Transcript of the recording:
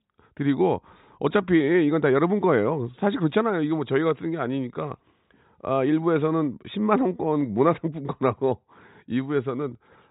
드리고 어차피 이건 다 여러분 거예요. 사실 그렇잖아요. 이거 뭐 저희가 쓴게 아니니까 아 일부에서는 10만 원권 문화상품권하고 2부에서는